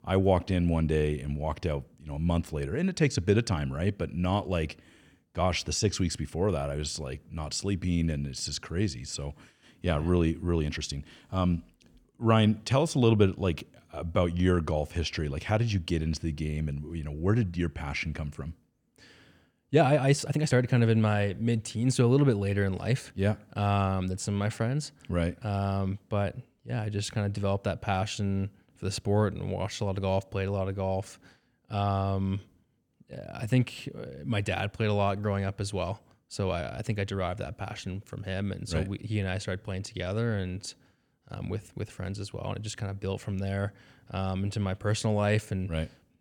I walked in one day and walked out, you know, a month later. And it takes a bit of time, right? But not like, gosh, the six weeks before that, I was like not sleeping and it's just crazy. So, yeah, really, really interesting. Um, Ryan, tell us a little bit like about your golf history. Like, how did you get into the game and, you know, where did your passion come from? Yeah, I, I, I think I started kind of in my mid teens, so a little bit later in life. Yeah, um, than some of my friends. Right. Um, but yeah, I just kind of developed that passion for the sport and watched a lot of golf, played a lot of golf. Um, I think my dad played a lot growing up as well, so I, I think I derived that passion from him. And so right. we, he and I started playing together and um, with with friends as well. And it just kind of built from there um, into my personal life and right.